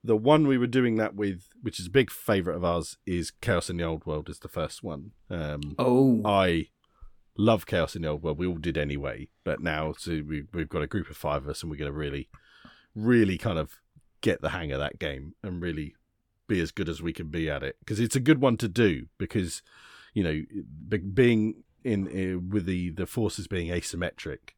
the one we were doing that with, which is a big favourite of ours, is Chaos in the Old World, is the first one. Um, oh. I love chaos in the old world we all did anyway but now so we've, we've got a group of five of us and we're going to really really kind of get the hang of that game and really be as good as we can be at it because it's a good one to do because you know being in with the the forces being asymmetric